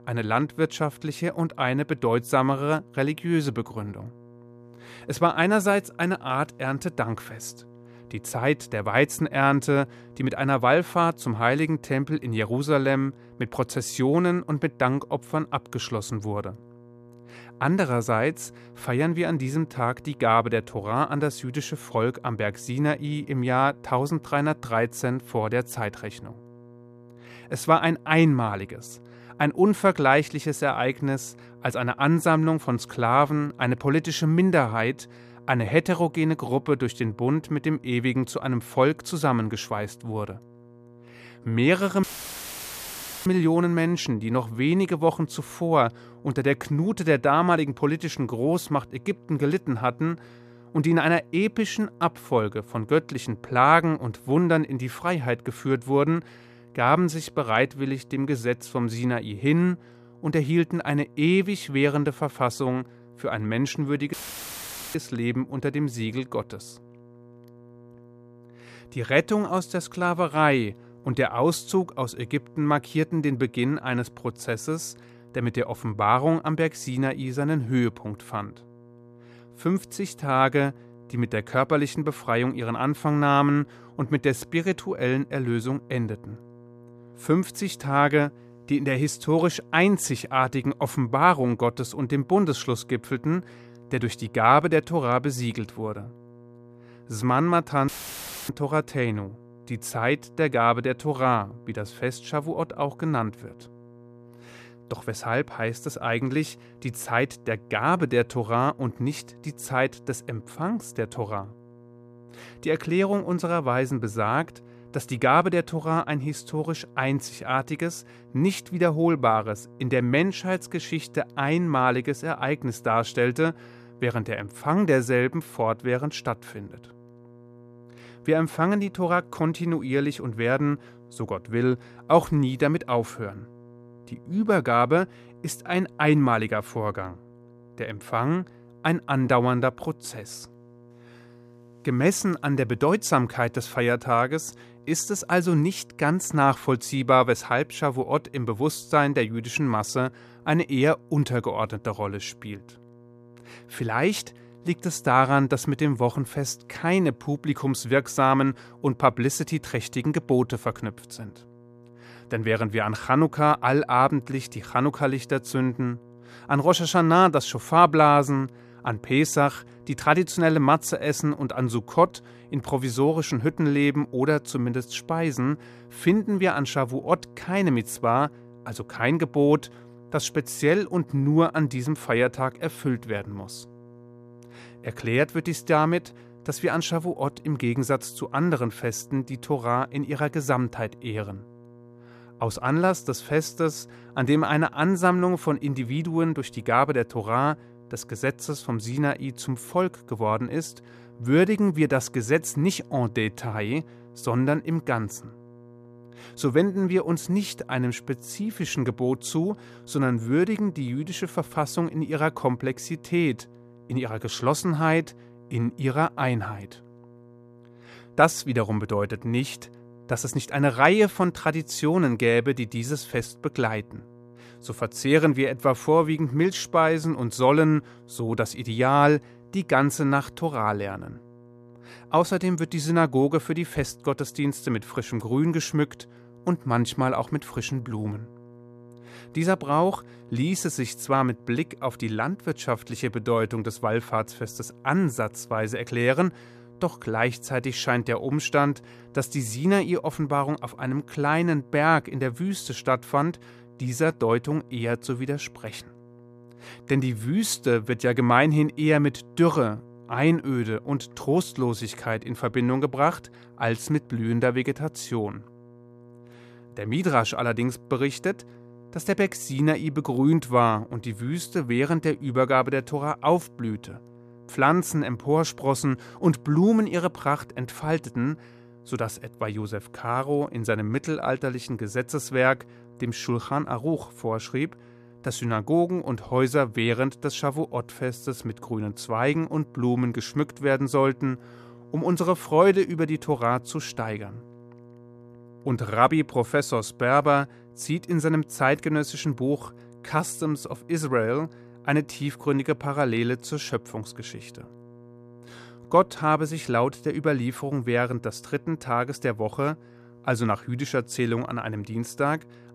eine landwirtschaftliche und eine bedeutsamere religiöse Begründung. Es war einerseits eine Art Erntedankfest. Die Zeit der Weizenernte, die mit einer Wallfahrt zum Heiligen Tempel in Jerusalem, mit Prozessionen und mit Dankopfern abgeschlossen wurde. Andererseits feiern wir an diesem Tag die Gabe der Torah an das jüdische Volk am Berg Sinai im Jahr 1313 vor der Zeitrechnung. Es war ein einmaliges, ein unvergleichliches Ereignis, als eine Ansammlung von Sklaven, eine politische Minderheit, eine heterogene Gruppe durch den Bund mit dem Ewigen zu einem Volk zusammengeschweißt wurde. Mehrere Millionen Menschen, die noch wenige Wochen zuvor unter der Knute der damaligen politischen Großmacht Ägypten gelitten hatten und die in einer epischen Abfolge von göttlichen Plagen und Wundern in die Freiheit geführt wurden, gaben sich bereitwillig dem Gesetz vom Sinai hin und erhielten eine ewig währende Verfassung für ein menschenwürdiges Leben unter dem Siegel Gottes. Die Rettung aus der Sklaverei und der Auszug aus Ägypten markierten den Beginn eines Prozesses, der mit der Offenbarung am Berg Sinai seinen Höhepunkt fand. Fünfzig Tage, die mit der körperlichen Befreiung ihren Anfang nahmen und mit der spirituellen Erlösung endeten. Fünfzig Tage, die in der historisch einzigartigen Offenbarung Gottes und dem Bundesschluss gipfelten, der durch die Gabe der Tora besiegelt wurde. Sman matan Teinu, die Zeit der Gabe der Torah, wie das Fest Shavuot auch genannt wird. Doch weshalb heißt es eigentlich die Zeit der Gabe der Torah und nicht die Zeit des Empfangs der Torah? Die Erklärung unserer Weisen besagt, dass die Gabe der Torah ein historisch einzigartiges, nicht wiederholbares, in der Menschheitsgeschichte einmaliges Ereignis darstellte, während der Empfang derselben fortwährend stattfindet. Wir empfangen die Tora kontinuierlich und werden, so Gott will, auch nie damit aufhören. Die Übergabe ist ein einmaliger Vorgang, der Empfang ein andauernder Prozess. Gemessen an der Bedeutsamkeit des Feiertages ist es also nicht ganz nachvollziehbar, weshalb Shavuot im Bewusstsein der jüdischen Masse eine eher untergeordnete Rolle spielt. Vielleicht liegt es daran, dass mit dem Wochenfest keine publikumswirksamen und publicity-trächtigen Gebote verknüpft sind. Denn während wir an Chanukka allabendlich die Chanukka-Lichter zünden, an Rosh Hashanah das Shofar blasen, an Pesach die traditionelle Matze essen und an Sukkot in provisorischen Hütten leben oder zumindest speisen, finden wir an Shavuot keine Mitzvah, also kein Gebot, das speziell und nur an diesem Feiertag erfüllt werden muss. Erklärt wird dies damit, dass wir an Shavuot im Gegensatz zu anderen Festen die Torah in ihrer Gesamtheit ehren. Aus Anlass des Festes, an dem eine Ansammlung von Individuen durch die Gabe der Torah, des Gesetzes vom Sinai zum Volk geworden ist, würdigen wir das Gesetz nicht en detail, sondern im Ganzen. So wenden wir uns nicht einem spezifischen Gebot zu, sondern würdigen die jüdische Verfassung in ihrer Komplexität – in ihrer Geschlossenheit, in ihrer Einheit. Das wiederum bedeutet nicht, dass es nicht eine Reihe von Traditionen gäbe, die dieses Fest begleiten. So verzehren wir etwa vorwiegend Milchspeisen und sollen, so das Ideal, die ganze Nacht Torah lernen. Außerdem wird die Synagoge für die Festgottesdienste mit frischem Grün geschmückt und manchmal auch mit frischen Blumen. Dieser Brauch ließe sich zwar mit Blick auf die landwirtschaftliche Bedeutung des Wallfahrtsfestes ansatzweise erklären, doch gleichzeitig scheint der Umstand, dass die Sinai-Offenbarung auf einem kleinen Berg in der Wüste stattfand, dieser Deutung eher zu widersprechen. Denn die Wüste wird ja gemeinhin eher mit Dürre, Einöde und Trostlosigkeit in Verbindung gebracht als mit blühender Vegetation. Der Midrasch allerdings berichtet, dass der Berg Sinai begrünt war und die Wüste während der Übergabe der Tora aufblühte, Pflanzen emporsprossen und Blumen ihre Pracht entfalteten, so sodass etwa Joseph Karo in seinem mittelalterlichen Gesetzeswerk, dem Shulchan Aruch, vorschrieb, dass Synagogen und Häuser während des Shavuot-Festes mit grünen Zweigen und Blumen geschmückt werden sollten, um unsere Freude über die Tora zu steigern. Und Rabbi Professor Berber, Zieht in seinem zeitgenössischen Buch Customs of Israel eine tiefgründige Parallele zur Schöpfungsgeschichte. Gott habe sich laut der Überlieferung während des dritten Tages der Woche, also nach jüdischer Erzählung an einem Dienstag,